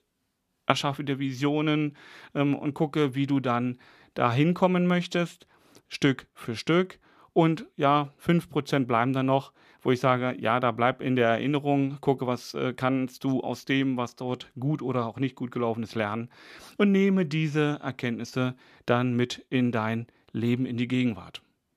erschaffe dir Visionen ähm, und gucke, wie du dann da hinkommen möchtest, Stück für Stück. Und ja, 5% bleiben dann noch, wo ich sage, ja, da bleib in der Erinnerung, gucke, was äh, kannst du aus dem, was dort gut oder auch nicht gut gelaufen ist, lernen. Und nehme diese Erkenntnisse dann mit in dein Leben, in die Gegenwart.